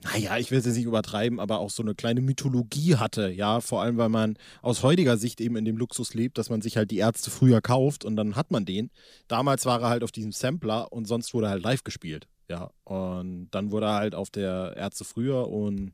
naja, ich will sie nicht übertreiben, aber auch so eine kleine Mythologie hatte, ja, vor allem, weil man aus heutiger Sicht eben in dem Luxus lebt, dass man sich halt die Ärzte früher kauft und dann hat man den. Damals war er halt auf diesem Sampler und sonst wurde er halt live gespielt. Ja, und dann wurde er halt auf der Ärzte früher und